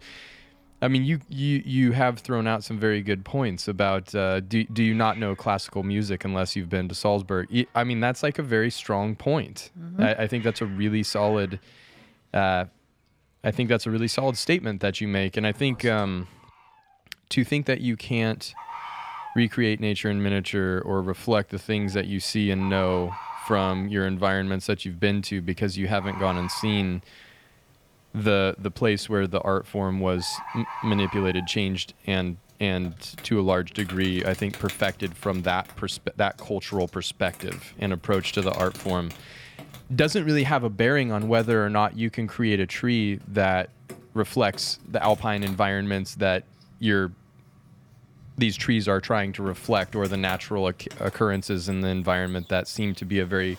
I mean, you you, you have thrown out some very good points about uh, do, do you not know classical music unless you've been to Salzburg? I mean, that's like a very strong point. Mm-hmm. I, I think that's a really solid, uh, I think that's a really solid statement that you make. And I think um, to think that you can't. Recreate nature in miniature, or reflect the things that you see and know from your environments that you've been to, because you haven't gone and seen the the place where the art form was m- manipulated, changed, and and to a large degree, I think perfected from that perspe- that cultural perspective and approach to the art form doesn't really have a bearing on whether or not you can create a tree that reflects the alpine environments that you're these trees are trying to reflect or the natural occurrences in the environment that seem to be a very